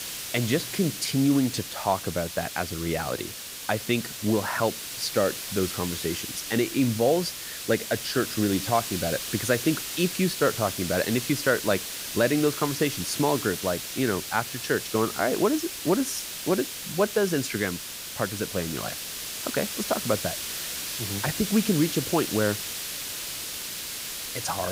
And just continuing to talk about that as a reality, I think will help start those conversations, and it involves like a church really talking about it because I think if you start talking about it and if you start like letting those conversations, small group like you know after church going all right what is it what is what is, what, is, what does Instagram part does it play in your life okay let's talk about that mm-hmm. I think we can reach a point where it's